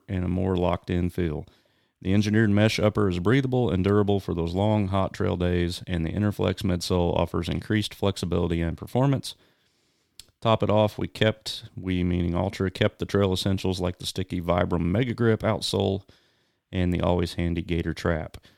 and a more locked in feel the engineered mesh upper is breathable and durable for those long hot trail days and the interflex midsole offers increased flexibility and performance Top it off, we kept, we meaning Ultra, kept the trail essentials like the sticky Vibram Mega Grip outsole and the always handy Gator Trap.